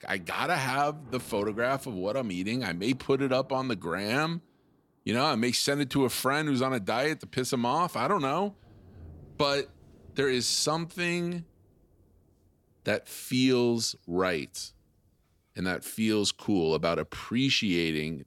I gotta have the photograph of what I'm eating. I may put it up on the gram, you know. I may send it to a friend who's on a diet to piss them off. I don't know, but there is something. That feels right and that feels cool about appreciating